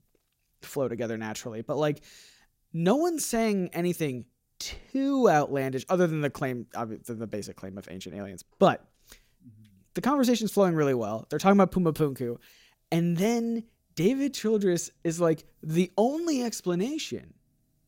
flow together naturally. But like, no one's saying anything too outlandish, other than the claim, the basic claim of ancient aliens. But mm-hmm. the conversation's flowing really well. They're talking about Puma Punku, and then David Childress is like the only explanation